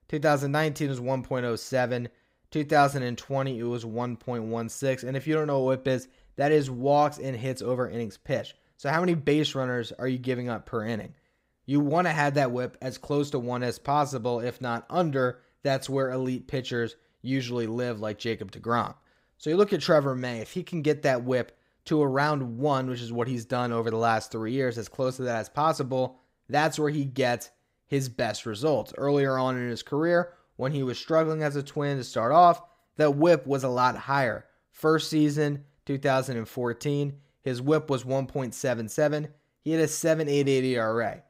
was 1.07, 2020, it was 1.16. And if you don't know what whip is, that is walks and hits over innings pitch. So, how many base runners are you giving up per inning? You want to have that whip as close to one as possible, if not under. That's where elite pitchers usually live, like Jacob DeGrom. So, you look at Trevor May, if he can get that whip to around one, which is what he's done over the last three years, as close to that as possible, that's where he gets his best results. Earlier on in his career, when he was struggling as a twin to start off, that whip was a lot higher. First season, 2014, his whip was 1.77. He had a 788 ERA.